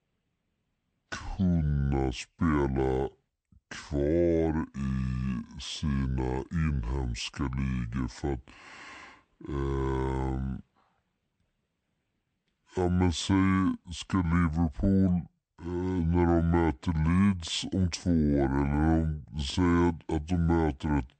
kunna spela kvar i sina inhemska ligor. För att, eh, ja men säg, ska Liverpool, när de möter Leeds om två år, eller de säger att de möter ett